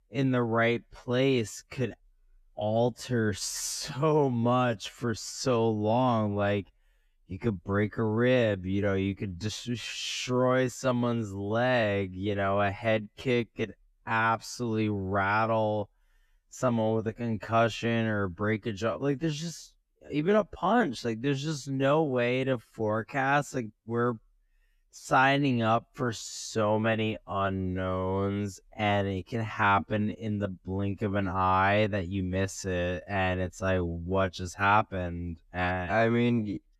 in the right place could alter so much for so long like you could break a rib, you know, you could destroy someone's leg, you know, a head kick could absolutely rattle someone with a concussion or break a jaw. Jo- like there's just even a punch, like there's just no way to forecast. Like we're signing up for so many unknowns and it can happen in the blink of an eye that you miss it and it's like what just happened. And- I mean,